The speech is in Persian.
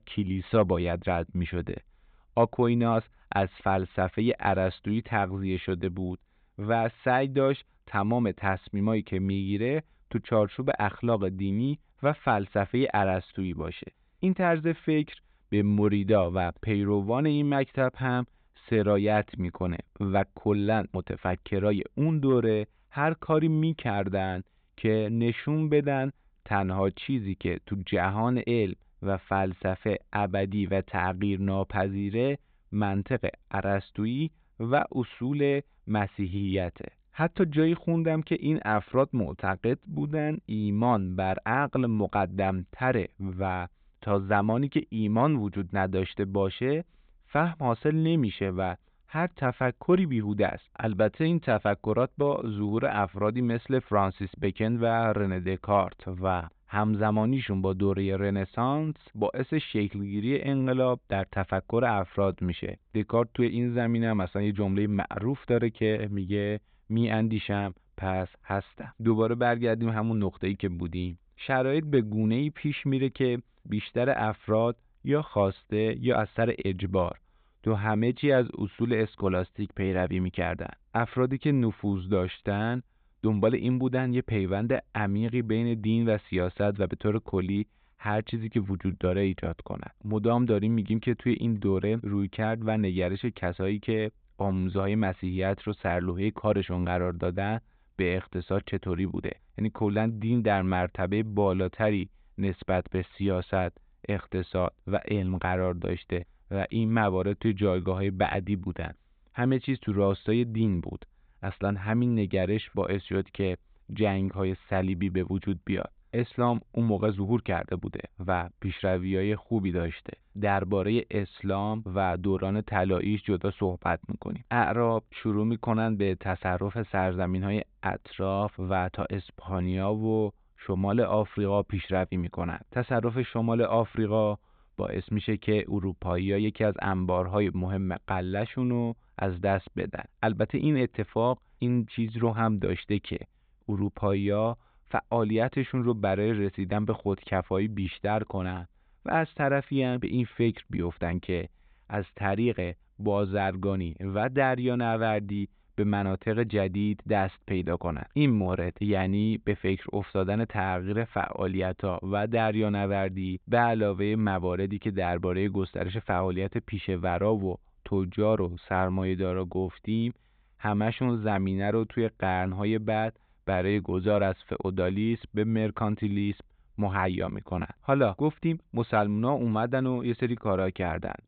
کلیسا باید رد میشده شده. آکویناس از فلسفه ارسطویی تغذیه شده بود و سعی داشت تمام تصمیمایی که میگیره تو چارچوب اخلاق دینی و فلسفه ارسطویی باشه این طرز فکر به مریدا و پیروان این مکتب هم سرایت میکنه و کلا متفکرای اون دوره هر کاری میکردن که نشون بدن تنها چیزی که تو جهان علم و فلسفه ابدی و تغییر ناپذیره منطق ارسطویی و اصول مسیحیته حتی جایی خوندم که این افراد معتقد بودن ایمان بر عقل مقدم تره و تا زمانی که ایمان وجود نداشته باشه فهم حاصل نمیشه و هر تفکری بیهوده است. البته این تفکرات با ظهور افرادی مثل فرانسیس بکن و رنه دکارت و همزمانیشون با دوره رنسانس باعث شکلگیری انقلاب در تفکر افراد میشه. دکارت توی این زمینه مثلا یه جمله معروف داره که میگه می اندیشم پس هستم دوباره برگردیم همون نقطه‌ای که بودیم شرایط به گونه‌ای پیش میره که بیشتر افراد یا خواسته یا از سر اجبار تو همه چی از اصول اسکولاستیک پیروی میکردن افرادی که نفوذ داشتن دنبال این بودن یه پیوند عمیقی بین دین و سیاست و به طور کلی هر چیزی که وجود داره ایجاد کنند مدام داریم میگیم که توی این دوره روی کرد و نگرش کسایی که آموزهای مسیحیت رو سرلوحه کارشون قرار دادن به اقتصاد چطوری بوده یعنی کلا دین در مرتبه بالاتری نسبت به سیاست اقتصاد و علم قرار داشته و این موارد توی جایگاه های بعدی بودن همه چیز تو راستای دین بود اصلا همین نگرش باعث شد که جنگ های سلیبی به وجود بیاد اسلام اون موقع ظهور کرده بوده و پیشروی خوبی داشته درباره اسلام و دوران طلاییش جدا صحبت میکنیم اعراب شروع میکنند به تصرف سرزمین های اطراف و تا اسپانیا و شمال آفریقا پیشروی میکنند تصرف شمال آفریقا باعث میشه که اروپایی ها یکی از انبارهای مهم قلهشون از دست بدن البته این اتفاق این چیز رو هم داشته که اروپایی ها فعالیتشون رو برای رسیدن به خودکفایی بیشتر کنن و از طرفی هم به این فکر بیفتن که از طریق بازرگانی و دریانوردی به مناطق جدید دست پیدا کنند این مورد یعنی به فکر افتادن تغییر فعالیت ها و دریانوردی به علاوه مواردی که درباره گسترش فعالیت پیشورا و تجار و سرمایه دارا گفتیم همشون زمینه رو توی قرنهای بعد برای گذار از فئودالیسم به مرکانتیلیسم مهیا میکنن حالا گفتیم مسلمونا اومدن و یه سری کارا کردن